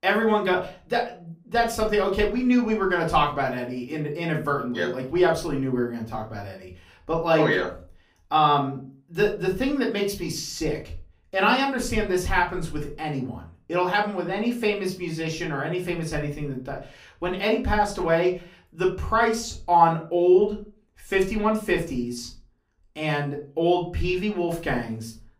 everyone got that. That's something. Okay. We knew we were going to talk about Eddie in, inadvertently. Yep. Like we absolutely knew we were going to talk about Eddie. But like, oh, yeah. um, the, the thing that makes me sick, and I understand this happens with anyone. It'll happen with any famous musician or any famous anything that. Th- when Eddie passed away, the price on old fifty-one fifties and old PV Wolfgangs